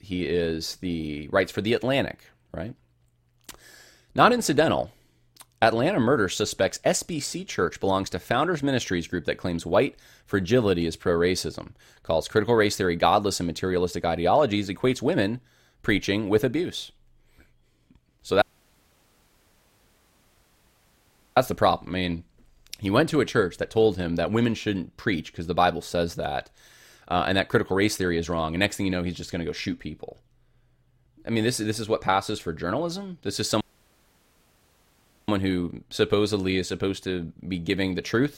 he is the writes for the Atlantic, right? Not incidental. Atlanta Murder suspects SBC Church belongs to Founders Ministries group that claims white fragility is pro racism. Calls critical race theory godless and materialistic ideologies, equates women preaching with abuse. So that's the problem. I mean, he went to a church that told him that women shouldn't preach because the Bible says that, uh, and that critical race theory is wrong. And next thing you know, he's just going to go shoot people. I mean, this this is what passes for journalism? This is someone who supposedly is supposed to be giving the truth